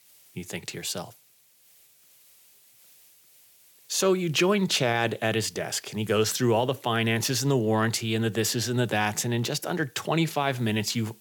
you think to yourself. so you join chad at his desk and he goes through all the finances and the warranty and the is and the that's and in just under twenty five minutes you've